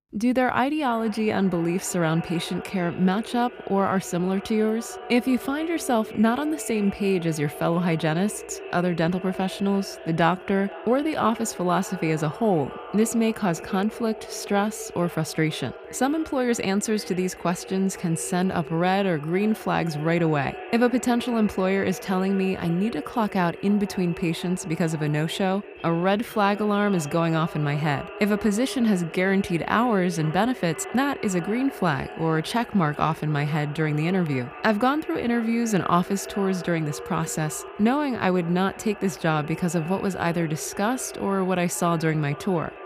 Do their ideology and beliefs around patient care match up or are similar to yours? If you find yourself not on the same page as your fellow hygienists, other dental professionals, the doctor, or the office philosophy as a whole, this may cause conflict, stress, or frustration. Some employers' answers to these questions can send up red or green flags right away. If a potential employer is telling me I need to clock out in between patients because of a no show, a red flag alarm is going off in my head. If a position has guaranteed hours and benefits, that is a green flag or a check mark off in my head during the interview. I've gone through interviews and office tours during this process, knowing I would not take this job because of what was either discussed or what I saw during my tour.